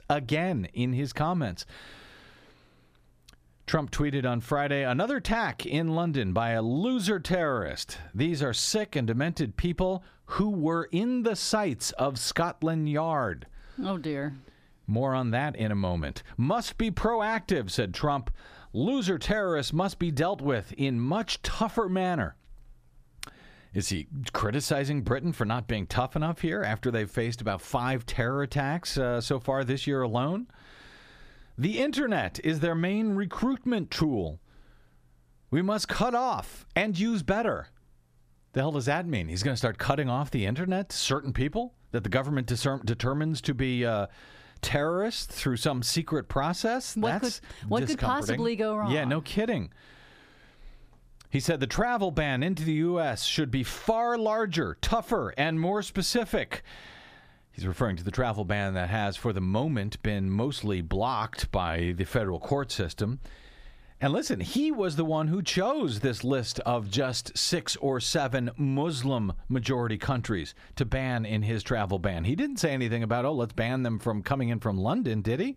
again in his comments. Trump tweeted on Friday, another attack in London by a loser terrorist. These are sick and demented people who were in the sights of Scotland Yard. Oh dear. More on that in a moment. Must be proactive, said Trump. Loser terrorists must be dealt with in much tougher manner. Is he criticizing Britain for not being tough enough here after they've faced about 5 terror attacks uh, so far this year alone? the internet is their main recruitment tool we must cut off and use better the hell does that mean he's going to start cutting off the internet to certain people that the government discern- determines to be uh, terrorists through some secret process what, That's could, what could possibly go wrong yeah no kidding he said the travel ban into the us should be far larger tougher and more specific He's referring to the travel ban that has, for the moment, been mostly blocked by the federal court system. And listen, he was the one who chose this list of just six or seven Muslim majority countries to ban in his travel ban. He didn't say anything about, oh, let's ban them from coming in from London, did he?